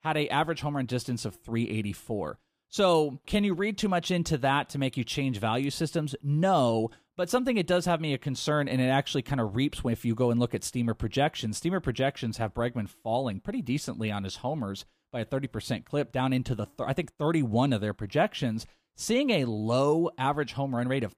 had an average home run distance of 384. So, can you read too much into that to make you change value systems? No, but something it does have me a concern, and it actually kind of reaps when if you go and look at steamer projections. Steamer projections have Bregman falling pretty decently on his homers by a 30% clip down into the, th- I think, 31 of their projections. Seeing a low average home run rate of